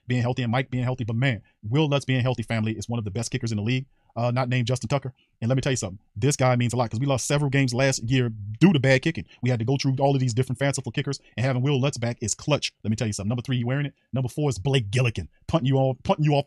being healthy and Mike being healthy. But, man, Will Lutz being healthy family is one of the best kickers in the league, uh, not named Justin Tucker. And let me tell you something. This guy means a lot because we lost several games last year due to bad kicking. We had to go through all of these different fanciful kickers. And having Will Lutz back is clutch. Let me tell you something. Number three, you wearing it? Number four is Blake Gillikin, punting you all, punting you off